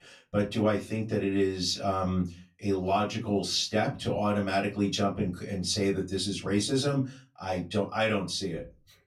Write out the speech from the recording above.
but do I think that it is um a logical step to automatically jump in and say that this is racism? I don't I don't see it.